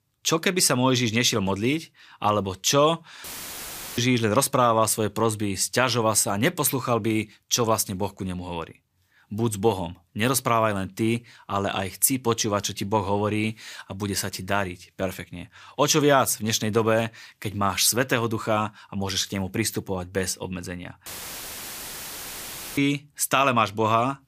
Čo keby sa Mojžiš nešiel modliť, alebo čo Mojžiš len rozprával svoje prosby, stiažoval sa a neposluchal by, čo vlastne Boh ku nemu hovorí. Buď s Bohom, nerozprávaj len ty, ale aj chci počúvať, čo ti Boh hovorí a bude sa ti dariť perfektne. O čo viac v dnešnej dobe, keď máš Svetého Ducha a môžeš k nemu pristupovať bez obmedzenia. najbližší, stále máš Boha